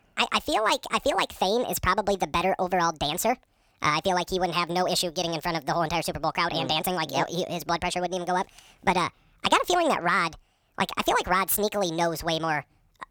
I, I feel like I feel like Thane is probably the better overall dancer. Uh, I feel like he wouldn't have no issue getting in front of the whole entire Super Bowl crowd mm. and dancing like yep. he, his blood pressure wouldn't even go up. But uh, I got a feeling that Rod, like I feel like Rod sneakily knows way more,